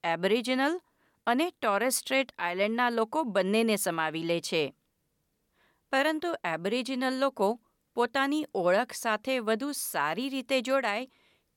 Aboriginal અને Torres Strait આઇલેન્ડના લોકો બંનેને સમાવી લે છે પરંતુ એબરિજિનલ લોકો પોતાની ઓળખ સાથે વધુ સારી રીતે જોડાય